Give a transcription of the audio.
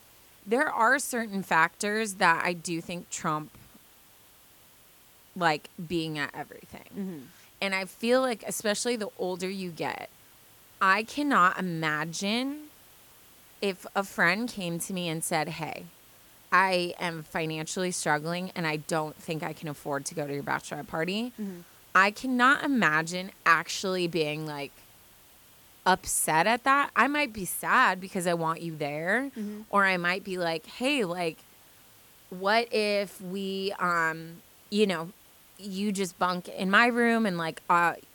there are certain factors that I do think trump like being at everything. Mm-hmm. And I feel like, especially the older you get, I cannot imagine if a friend came to me and said, Hey, I am financially struggling and I don't think I can afford to go to your bachelorette party. Mm-hmm. I cannot imagine actually being like upset at that. I might be sad because I want you there. Mm-hmm. Or I might be like, hey, like what if we um, you know, you just bunk in my room and like uh